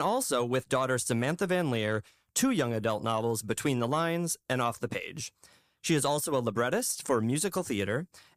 also with daughter samantha van leer two young adult novels between the lines and off the page she is also a librettist for musical theater